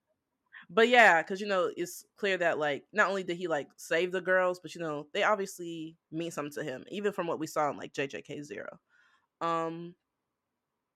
but yeah, because you know, it's clear that like not only did he like save the girls, but you know, they obviously mean something to him, even from what we saw in like JJK Zero. Um